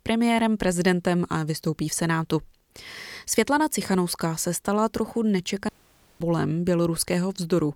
premiérem, prezidentem a vystoupí v Senátu. Světlana Cichanouská se stala trochu nečekaným symbolem běloruského vzdoru,